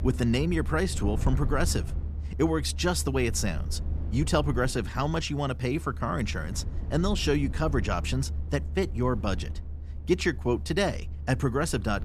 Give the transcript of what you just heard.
with the Name Your Price tool from Progressive. It works just the way it sounds. You tell Progressive how much you want to pay for car insurance, and they'll show you coverage options that fit your budget. Get your quote today at